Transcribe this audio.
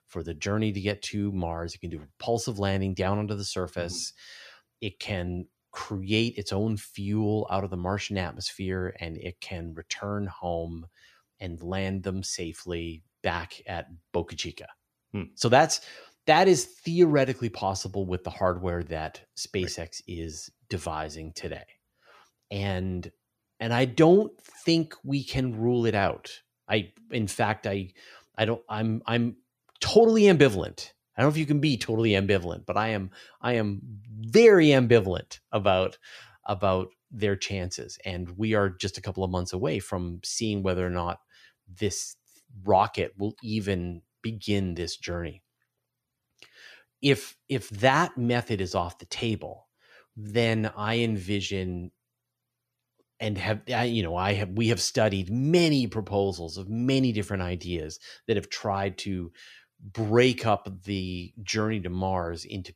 for the journey to get to mars it can do a pulse of landing down onto the surface mm. it can create its own fuel out of the martian atmosphere and it can return home and land them safely back at boca chica mm. so that's that is theoretically possible with the hardware that spacex right. is devising today and and i don't think we can rule it out i in fact i i don't i'm, I'm totally ambivalent i don't know if you can be totally ambivalent but i am i am very ambivalent about, about their chances and we are just a couple of months away from seeing whether or not this rocket will even begin this journey if, if that method is off the table, then I envision and have, I, you know, I have, we have studied many proposals of many different ideas that have tried to break up the journey to Mars into